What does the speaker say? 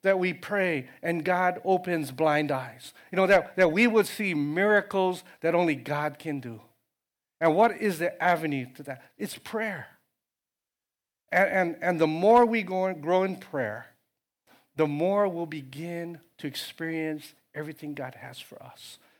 that we pray and God opens blind eyes. You know, that, that we would see miracles that only God can do. And what is the avenue to that? It's prayer. And, and, and the more we go and grow in prayer, the more we'll begin to experience everything God has for us.